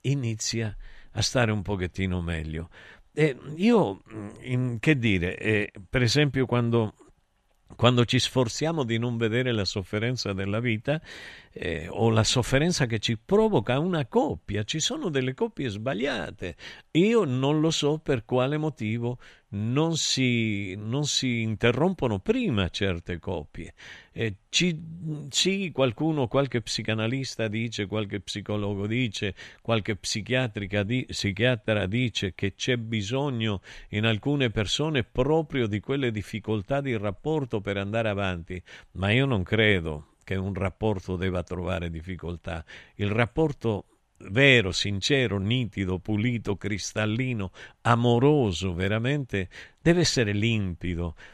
inizia a stare un pochettino meglio. Eh, io, che dire, eh, per esempio, quando, quando ci sforziamo di non vedere la sofferenza della vita eh, o la sofferenza che ci provoca una coppia, ci sono delle coppie sbagliate. Io non lo so per quale motivo non si, non si interrompono prima certe coppie. E eh, Sì, qualcuno, qualche psicanalista dice, qualche psicologo dice, qualche psichiatrica di, psichiatra dice che c'è bisogno in alcune persone proprio di quelle difficoltà di rapporto per andare avanti, ma io non credo che un rapporto debba trovare difficoltà, il rapporto vero, sincero, nitido, pulito, cristallino, amoroso veramente, deve essere limpido,